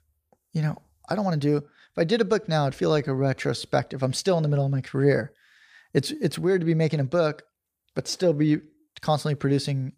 you know I don't want to do if I did a book now it'd feel like a retrospective I'm still in the middle of my career it's it's weird to be making a book but still be constantly producing